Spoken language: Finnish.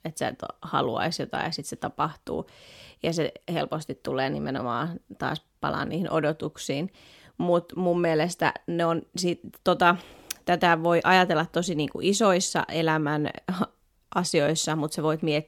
että sä et haluaisi jotain ja sitten se tapahtuu. Ja se helposti tulee nimenomaan taas palaan niihin odotuksiin. Mutta mun mielestä ne on sit, tota, tätä voi ajatella tosi niinku isoissa elämän asioissa, mutta sä voit